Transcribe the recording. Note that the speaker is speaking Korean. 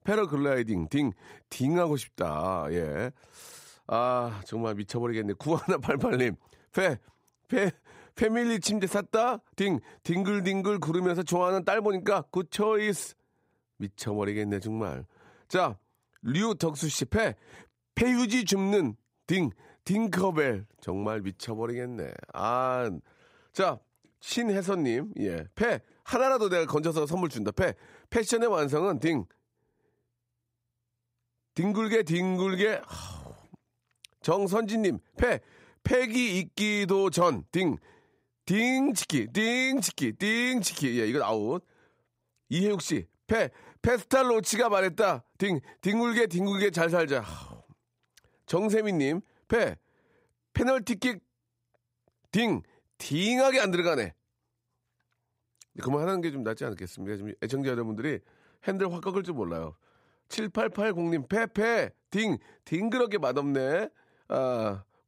패러글라이딩 딩딩 하고 싶다 예아 정말 미쳐버리겠네 구하나 팔팔님 패패 패밀리 침대 샀다 딩 딩글 딩글 구르면서 좋아하는 딸 보니까 굿초이스 미쳐버리겠네 정말 자 류덕수 씨패 패유지 줍는 딩 딩커벨 정말 미쳐버리겠네 아, 자, 신혜선님 예. 패 하나라도 내가 건져서 선물 준다. 패 패션의 완성은 딩 o 굴게 o 굴게 정선진님, 패 패기 e 기도전딩 딩치키 딩치키 딩치키. 예, 이 g 아웃. 이해욱 씨, 패 i 스탈 로치가 말했다. 딩 g 굴 l g 굴 t 잘 살자. 정세민님. 패 패널티킥 딩 딩하게 안들어가네. 그만하는게 좀 낫지 않겠습니까? 정지하자 분들이 핸들 확꺾을줄 몰라요. 7880님 패패 딩 딩그러게 맛없네.